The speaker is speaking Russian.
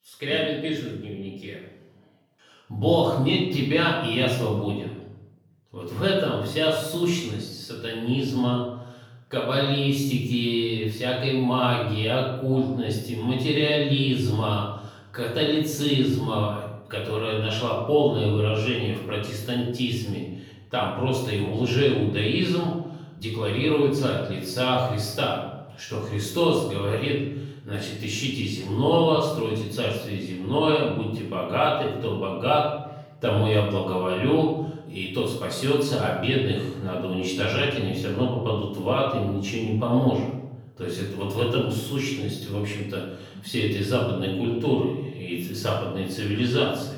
Скрябин пишет в дневнике. «Бог, нет тебя, и я свободен». Вот в этом вся сущность сатанизма, каббалистики, всякой магии, оккультности, материализма, католицизма, которая нашла полное выражение в протестантизме, там просто и лжеудаизм декларируется от лица Христа, что Христос говорит, значит, ищите земного, стройте царствие земное, будьте богаты, кто богат, тому я благоволю, и тот спасется, а бедных надо уничтожать, они все равно попадут в ад, им ничего не поможет. То есть это вот в этом сущность, в общем-то, всей этой западной культуры и западной цивилизации.